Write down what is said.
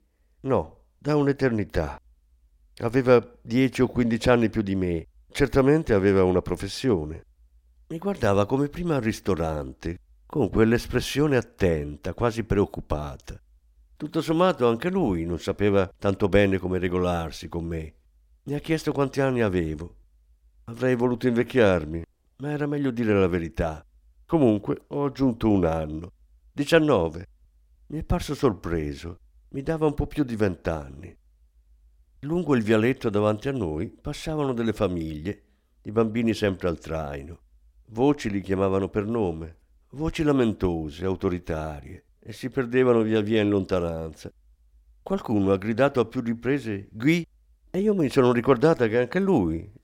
No, da un'eternità. Aveva dieci o quindici anni più di me. Certamente aveva una professione. Mi guardava come prima al ristorante, con quell'espressione attenta, quasi preoccupata. Tutto sommato anche lui non sapeva tanto bene come regolarsi con me. Mi ha chiesto quanti anni avevo. Avrei voluto invecchiarmi. Ma era meglio dire la verità. Comunque ho aggiunto un anno, 19, mi è parso sorpreso. Mi dava un po' più di vent'anni. Lungo il vialetto davanti a noi passavano delle famiglie, i bambini sempre al traino. Voci li chiamavano per nome, voci lamentose, autoritarie. E si perdevano via via in lontananza. Qualcuno ha gridato a più riprese Gui, e io mi sono ricordata che anche lui